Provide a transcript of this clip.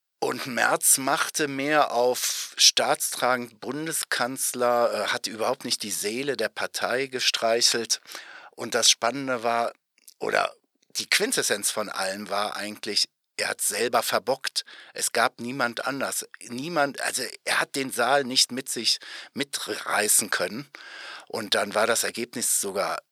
und März machte mehr auf staatstragend Bundeskanzler hat überhaupt nicht die Seele der Partei gestreichelt und das spannende war oder die Quintessenz von allem war eigentlich er hat selber verbockt es gab niemand anders niemand also er hat den Saal nicht mit sich mitreißen können und dann war das Ergebnis sogar